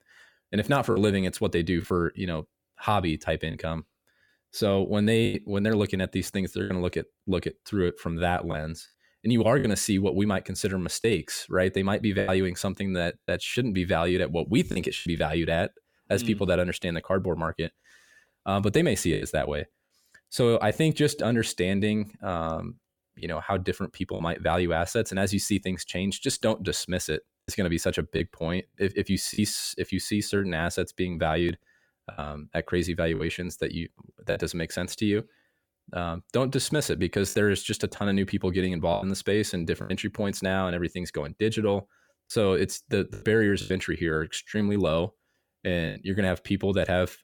and if not for a living it's what they do for you know hobby type income so when they when they're looking at these things they're going to look at look at through it from that lens and you are going to see what we might consider mistakes right they might be valuing something that that shouldn't be valued at what we think it should be valued at as mm-hmm. people that understand the cardboard market uh, but they may see it as that way so I think just understanding, um, you know, how different people might value assets, and as you see things change, just don't dismiss it. It's going to be such a big point. If, if you see if you see certain assets being valued um, at crazy valuations that you that doesn't make sense to you, uh, don't dismiss it because there is just a ton of new people getting involved in the space and different entry points now, and everything's going digital. So it's the, the barriers of entry here are extremely low. And you're going to have people that have